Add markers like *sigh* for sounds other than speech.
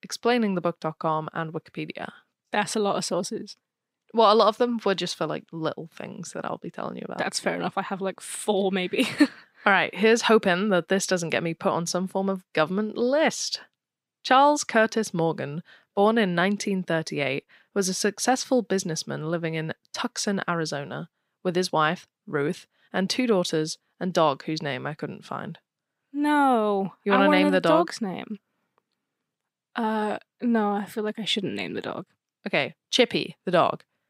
explainingthebook.com and wikipedia that's a lot of sources well a lot of them were just for like little things that i'll be telling you about that's fair enough i have like four maybe *laughs* all right here's hoping that this doesn't get me put on some form of government list. charles curtis morgan born in nineteen thirty eight was a successful businessman living in tucson arizona with his wife ruth and two daughters and dog whose name i couldn't find. no you want to name the, dog? the dog's name uh no i feel like i shouldn't name the dog okay chippy the dog